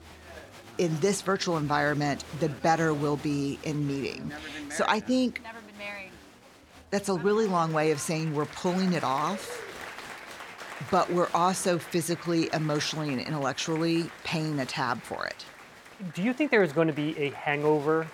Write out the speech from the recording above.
in this virtual environment, the better we'll be in meeting. So I think. That's a really long way of saying we're pulling it off, but we're also physically, emotionally, and intellectually paying a tab for it. Do you think there is going to be a hangover